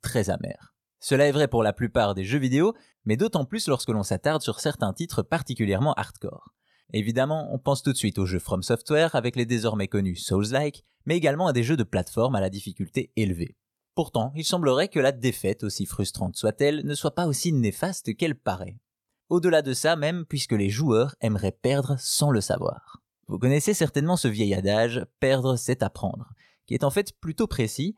très amer. Cela est vrai pour la plupart des jeux vidéo, mais d'autant plus lorsque l'on s'attarde sur certains titres particulièrement hardcore. Évidemment, on pense tout de suite aux jeux From Software avec les désormais connus Souls-like, mais également à des jeux de plateforme à la difficulté élevée. Pourtant, il semblerait que la défaite, aussi frustrante soit-elle, ne soit pas aussi néfaste qu'elle paraît. Au-delà de ça même, puisque les joueurs aimeraient perdre sans le savoir. Vous connaissez certainement ce vieil adage, perdre c'est apprendre, qui est en fait plutôt précis,